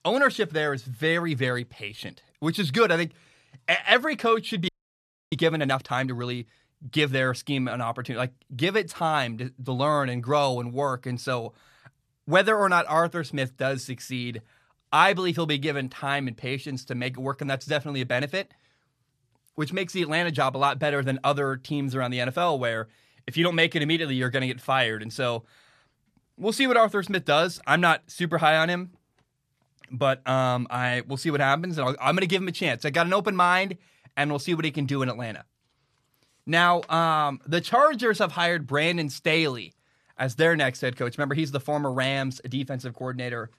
ownership there is very very patient, which is good. I think every coach should be given enough time to really give their scheme an opportunity. Like give it time to, to learn and grow and work and so whether or not Arthur Smith does succeed, I believe he'll be given time and patience to make it work and that's definitely a benefit. Which makes the Atlanta job a lot better than other teams around the NFL, where if you don't make it immediately, you're going to get fired. And so we'll see what Arthur Smith does. I'm not super high on him, but um, I we'll see what happens. And I'll, I'm going to give him a chance. I got an open mind, and we'll see what he can do in Atlanta. Now um, the Chargers have hired Brandon Staley as their next head coach. Remember, he's the former Rams defensive coordinator.